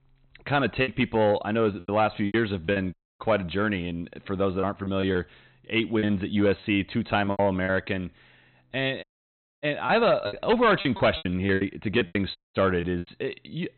kind of take people. I know the last few years have been quite a journey. And for those that aren't familiar, eight wins at USC, two time All American, and and I have a, a overarching question here to to get things started. Is